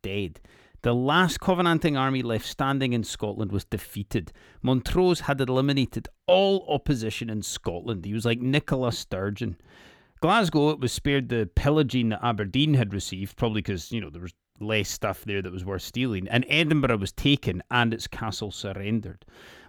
dead. The last Covenanting army left standing in Scotland was defeated. Montrose had eliminated all opposition in Scotland. He was like Nicola Sturgeon. Glasgow was spared the pillaging that Aberdeen had received, probably because, you know, there was less stuff there that was worth stealing, and Edinburgh was taken and its castle surrendered.